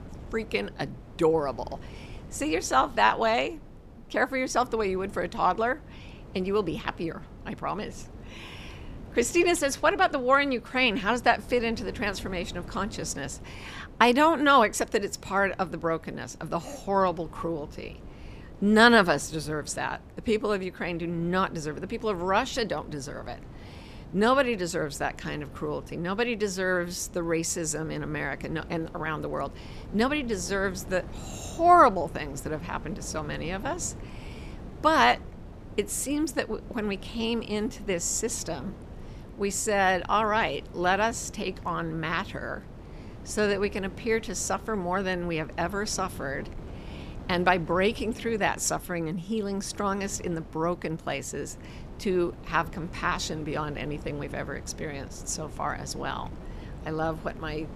freaking a. Adorable. See yourself that way, care for yourself the way you would for a toddler, and you will be happier, I promise. Christina says, What about the war in Ukraine? How does that fit into the transformation of consciousness? I don't know, except that it's part of the brokenness, of the horrible cruelty. None of us deserves that. The people of Ukraine do not deserve it. The people of Russia don't deserve it. Nobody deserves that kind of cruelty. Nobody deserves the racism in America and around the world. Nobody deserves the horrible things that have happened to so many of us. But it seems that when we came into this system, we said, all right, let us take on matter so that we can appear to suffer more than we have ever suffered and by breaking through that suffering and healing strongest in the broken places to have compassion beyond anything we've ever experienced so far as well i love what my